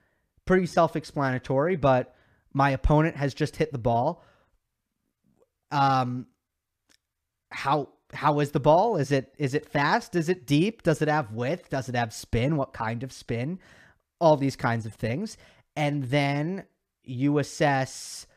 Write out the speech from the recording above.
Pretty self explanatory, but my opponent has just hit the ball. Um, how, how is the ball? Is it, is it fast? Is it deep? Does it have width? Does it have spin? What kind of spin? All these kinds of things. And then you assess